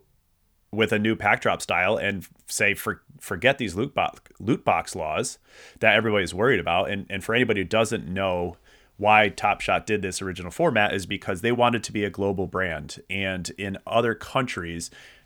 with a new pack drop style and f- say for, forget these loot box, loot box laws that everybody's worried about. And, and for anybody who doesn't know why Top Shot did this original format is because they wanted to be a global brand. And in other countries,